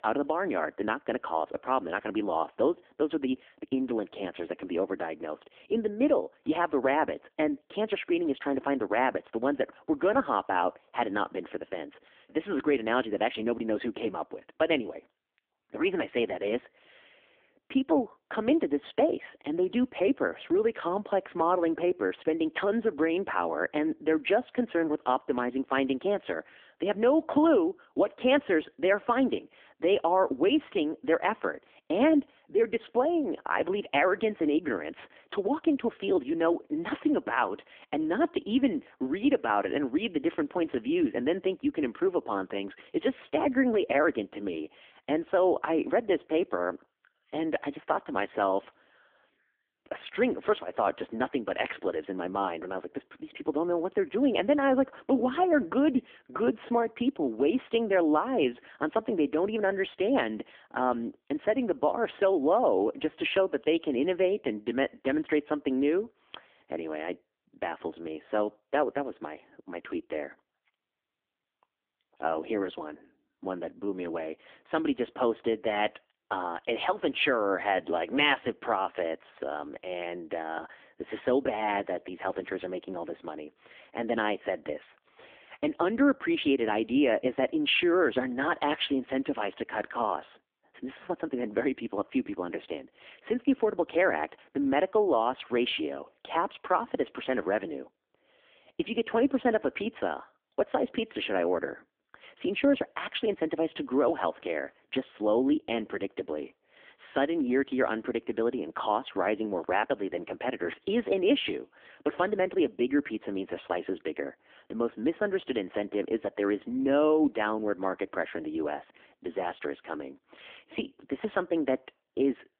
out of the barnyard. They're not going to cause a problem. They're not going to be lost. Those those are the, the indolent cancers that can be overdiagnosed. In the middle, you have the rabbits, and cancer screening is trying to find the rabbits, the ones that were going to hop out had it not been for the fence. This is a great analogy that actually nobody knows who came up with. But anyway, the reason I say that is. People come into this space and they do papers, really complex modeling papers, spending tons of brain power, and they're just concerned with optimizing finding cancer. They have no clue what cancers they're finding. They are wasting their effort and they're displaying, I believe, arrogance and ignorance. To walk into a field you know nothing about and not to even read about it and read the different points of views and then think you can improve upon things is just staggeringly arrogant to me. And so I read this paper and i just thought to myself a string first of all i thought just nothing but expletives in my mind when i was like this, these people don't know what they're doing and then i was like but why are good good smart people wasting their lives on something they don't even understand um, and setting the bar so low just to show that they can innovate and de- demonstrate something new anyway i baffles me so that that was my my tweet there oh here is one one that blew me away somebody just posted that uh, and health insurer had like massive profits, um, and uh, this is so bad that these health insurers are making all this money. And then I said this: an underappreciated idea is that insurers are not actually incentivized to cut costs. So this is what something that very people, few people, understand. Since the Affordable Care Act, the medical loss ratio caps profit as percent of revenue. If you get twenty percent of a pizza, what size pizza should I order? see insurers are actually incentivized to grow healthcare just slowly and predictably sudden year-to-year unpredictability and costs rising more rapidly than competitors is an issue but fundamentally a bigger pizza means a slice is bigger the most misunderstood incentive is that there is no downward market pressure in the us disaster is coming see this is something that is